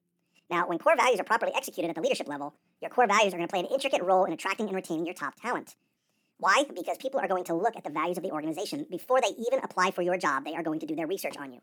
Now, when core values are properly executed at the leadership level, your core values are going to play an intricate role in attracting and retaining your top talent. Why? Because people are going to look at the values of the organization before they even apply for your job. They are going to do their research on you.